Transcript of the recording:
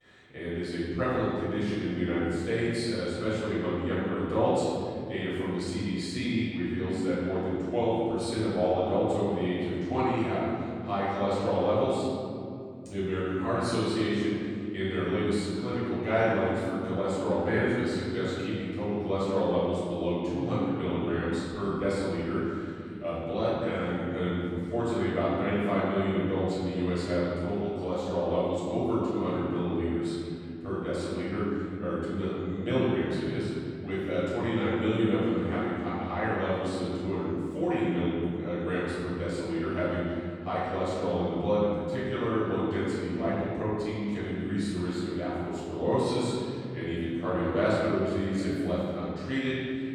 and is a prevalent condition in the united states especially among younger adults data from the cdc reveals that more than 12% of all adults over the age of 20 have high cholesterol levels the american heart association in their latest clinical guidelines for cholesterol management suggests keeping total cholesterol levels below 200 milligrams per deciliter of blood uh, and fortunately about 95 million adults in the u.s. have a total cholesterol levels over 200 milliliters per deciliter or 2 mil- milligrams it is with uh, 29 million of them having h- higher levels than 240 milligrams per deciliter having High cholesterol in the blood, in particular, low density lipoprotein can increase the risk of atherosclerosis and even cardiovascular disease if left untreated.